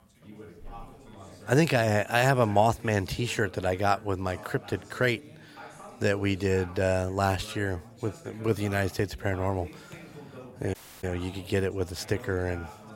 I think I I have a Mothman T-shirt that I got with my cryptid crate that we did uh, last year with with the United States of Paranormal. You know, you could get it with a sticker and